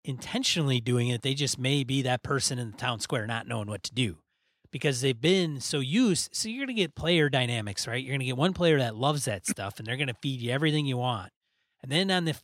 intentionally doing it they just may be that person in the town square not knowing what to do because they've been so used. So you're going to get player dynamics, right? You're going to get one player that loves that stuff, and they're going to feed you everything you want. And then on the